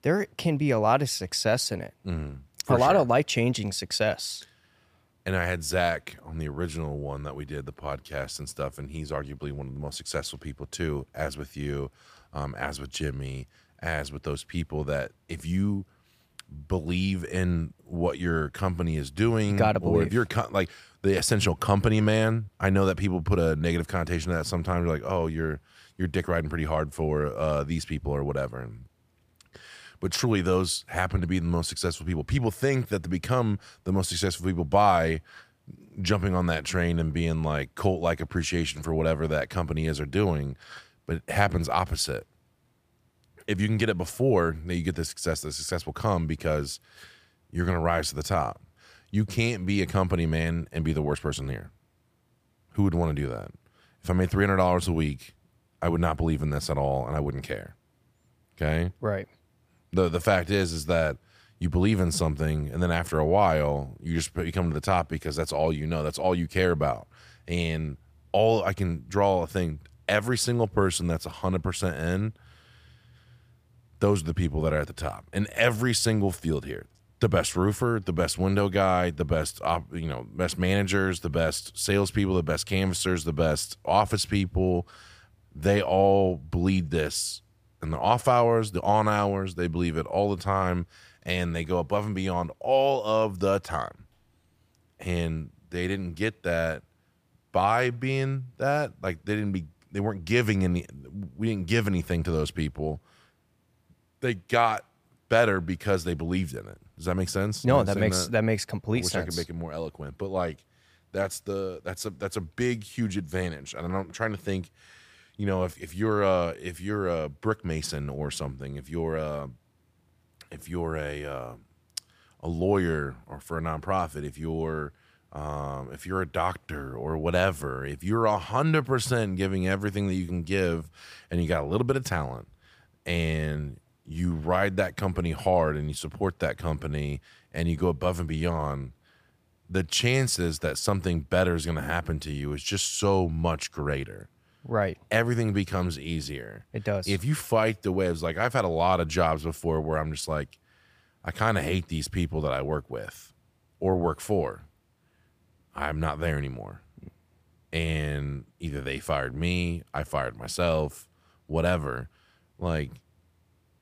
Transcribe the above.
there can be a lot of success in it. Mm-hmm. A sure. lot of life-changing success. And I had Zach on the original one that we did, the podcast and stuff, and he's arguably one of the most successful people too, as with you, um, as with Jimmy, as with those people that if you believe in what your company is doing, gotta believe. or if you're co- like the essential company man, I know that people put a negative connotation to that sometimes They're like, oh, you're you're dick riding pretty hard for uh, these people or whatever, and, but truly, those happen to be the most successful people. People think that to become the most successful people by jumping on that train and being like cult-like appreciation for whatever that company is or doing, but it happens opposite. If you can get it before, then you get the success, the success will come, because you're going to rise to the top. You can't be a company man and be the worst person here. Who would want to do that? If I made 300 dollars a week, I would not believe in this at all, and I wouldn't care. OK? Right? The, the fact is is that you believe in something and then after a while you just put, you come to the top because that's all you know that's all you care about and all i can draw a thing every single person that's 100% in those are the people that are at the top in every single field here the best roofer the best window guy the best op, you know best managers the best salespeople, the best canvassers the best office people they all bleed this and the off hours the on hours they believe it all the time and they go above and beyond all of the time and they didn't get that by being that like they didn't be they weren't giving any we didn't give anything to those people they got better because they believed in it does that make sense no you know that makes the, that makes complete I wish sense i can make it more eloquent but like that's the that's a that's a big huge advantage and i'm trying to think you know, if, if, you're a, if you're a brick mason or something, if you're a if you're a, uh, a lawyer or for a nonprofit, if you're, um, if you're a doctor or whatever, if you're 100% giving everything that you can give and you got a little bit of talent and you ride that company hard and you support that company and you go above and beyond, the chances that something better is going to happen to you is just so much greater. Right. Everything becomes easier. It does. If you fight the waves, like I've had a lot of jobs before where I'm just like, I kind of hate these people that I work with or work for. I'm not there anymore. And either they fired me, I fired myself, whatever. Like,